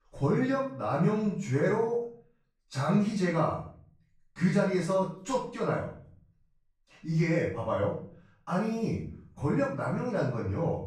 권력남용죄로 장희재가 그 자리에서 쫓겨나요. 이게, 봐봐요. 아니, 권력남용이라는 건요.